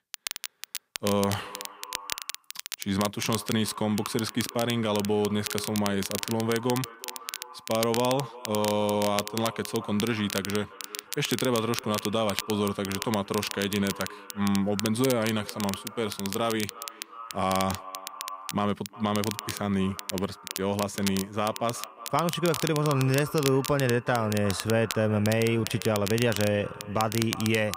Uh, či s Matušom Strnickom boxerský sparing, alebo dneska som aj s Atilom Vegom spároval o, a ten laket celkom drží, takže ešte treba trošku na to dávať pozor, takže to má troška jediné, tak mm, obmedzuje a inak sa mám super, som zdravý a máme, podpísaný máme podpísaný, respektíve ohlásený zápas. Fanúšikovia, ktorí možno nesledujú úplne detálne svet MMA, určite ale vedia, že Buddy je